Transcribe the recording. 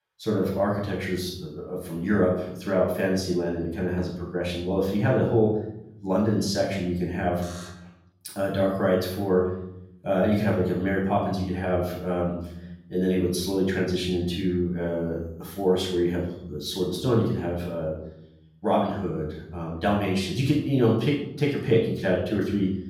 Sort of architectures from Europe throughout Fantasyland, and it kind of has a progression. Well, if you have the whole London section, you can have uh, dark rides for. Uh, you could have like a Mary Poppins. You could have, um, and then it would slowly transition into uh, a forest where you have the Sword of the Stone. You could have uh, Robin Hood, um, Dalmatians. You could, you know, pick take your pick. You could have two or three,